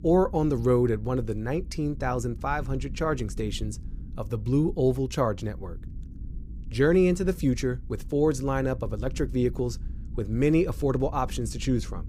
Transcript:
or on the road at one of the 19,500 charging stations of the Blue Oval Charge Network. Journey into the future with Ford's lineup of electric vehicles. With many affordable options to choose from.